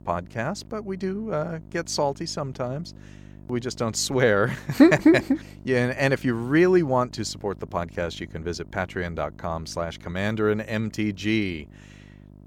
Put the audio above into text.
podcast, but we do uh, get salty sometimes we just don't swear. yeah, and if you really want to support the podcast, you can visit patreoncom slash MTG.